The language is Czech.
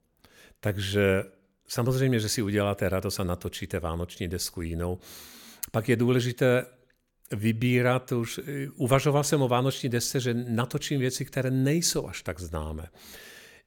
Takže samozřejmě, že si uděláte radost a natočíte vánoční desku jinou. Pak je důležité vybírat už, uvažoval jsem o vánoční desce, že natočím věci, které nejsou až tak známé.